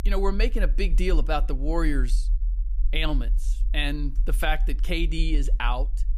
you know, we're making a big deal about the Warriors' ailments and the fact that KD is out